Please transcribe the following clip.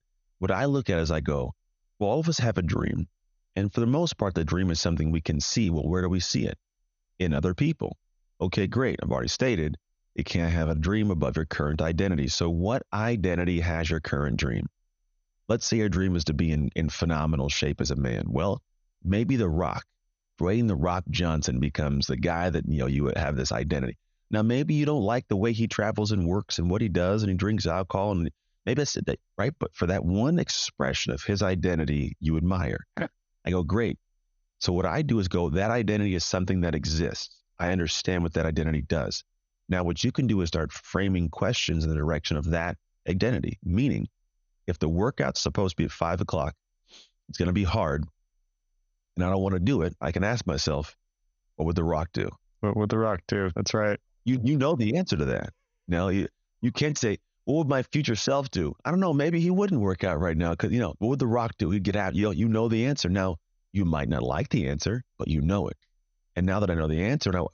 What I look at is I go, well, all of us have a dream. And for the most part, the dream is something we can see. Well, where do we see it? In other people. Okay, great. I've already stated you can't have a dream above your current identity. So what identity has your current dream? Let's say your dream is to be in, in phenomenal shape as a man. Well, maybe the rock. The Rock Johnson becomes the guy that you know you have this identity. Now, maybe you don't like the way he travels and works and what he does, and he drinks alcohol, and maybe that's it, right? But for that one expression of his identity, you admire. I go great. So what I do is go. That identity is something that exists. I understand what that identity does. Now, what you can do is start framing questions in the direction of that identity. Meaning, if the workout's supposed to be at five o'clock, it's going to be hard. I don't want to do it. I can ask myself, what would the rock do? What would the rock do? That's right. You, you know, the answer to that. Now you, you can't say, what would my future self do? I don't know. Maybe he wouldn't work out right now. Cause you know, what would the rock do? He'd get out. You know, you know the answer. Now you might not like the answer, but you know it. And now that I know the answer, and